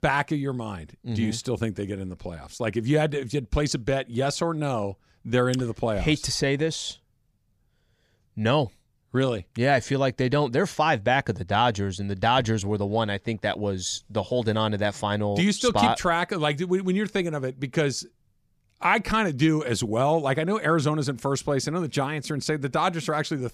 back of your mind, mm-hmm. do you still think they get in the playoffs? Like if you had to, if you had place a bet, yes or no, they're into the playoffs. I hate to say this, no. Really? Yeah, I feel like they don't. They're five back of the Dodgers, and the Dodgers were the one I think that was the holding on to that final. Do you still spot. keep track? Of, like when you're thinking of it, because I kind of do as well. Like I know Arizona's in first place. I know the Giants are in second. The Dodgers are actually the